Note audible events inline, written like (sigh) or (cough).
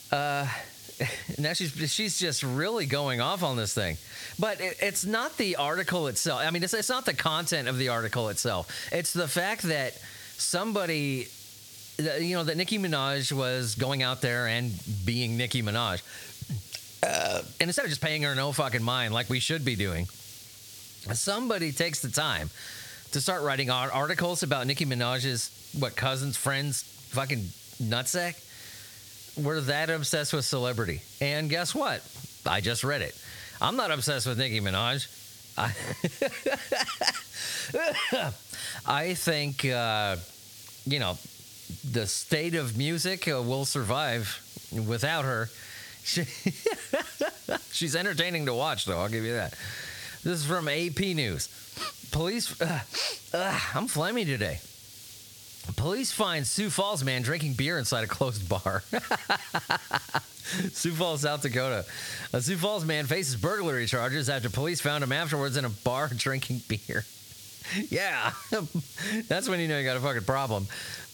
now she's she's just really going off on this thing, but it's not the article itself. I mean, it's it's not the content of the article itself. It's the fact that somebody. You know that Nicki Minaj was going out there and being Nicki Minaj, uh, and instead of just paying her no fucking mind, like we should be doing, somebody takes the time to start writing articles about Nicki Minaj's what cousins, friends, fucking nutsack. We're that obsessed with celebrity, and guess what? I just read it. I'm not obsessed with Nicki Minaj. I, (laughs) I think, uh, you know. The state of music uh, will survive without her. She, (laughs) she's entertaining to watch, though. I'll give you that. This is from AP News. Police. Uh, uh, I'm flemmy today. Police find Sioux Falls man drinking beer inside a closed bar. (laughs) Sioux Falls, South Dakota. A Sioux Falls man faces burglary charges after police found him afterwards in a bar drinking beer. (laughs) yeah. (laughs) That's when you know you got a fucking problem